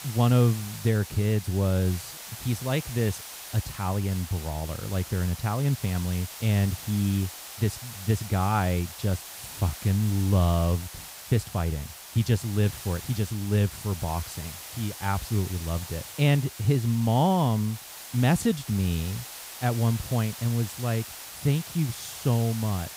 one of their kids was he's like this italian brawler like they're an italian family and he this this guy just fucking loved Fist fighting. He just lived for it. He just lived for boxing. He absolutely loved it. And his mom messaged me at one point and was like, Thank you so